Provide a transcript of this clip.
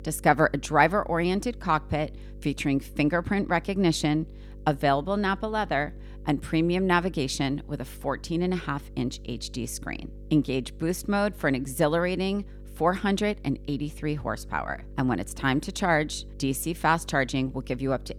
discover a driver-oriented cockpit featuring fingerprint recognition, available Napa leather, and premium navigation with a 14.5-inch HD screen. Engage boost mode for an exhilarating 483 horsepower, and when it's time to charge, DC fast charging will give you up to